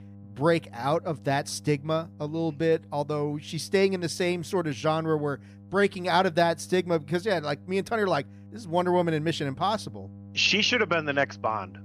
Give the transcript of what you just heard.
break out of that stigma a little bit although she's staying in the same sort of genre where breaking out of that stigma because yeah like me and Tony are like this is Wonder Woman and Mission Impossible. She should have been the next Bond.